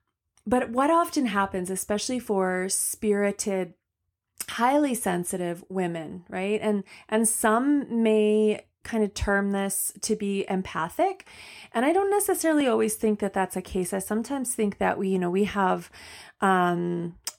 But what often happens, especially for spirited, highly sensitive women, right? And and some may kind of term this to be empathic. And I don't necessarily always think that that's a case. I sometimes think that we, you know, we have um